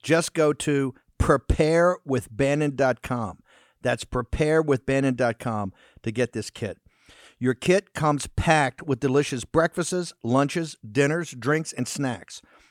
Just go to preparewithbannon.com that's preparewithbannon.com to get this kit. Your kit comes packed with delicious breakfasts, lunches, dinners, drinks, and snacks,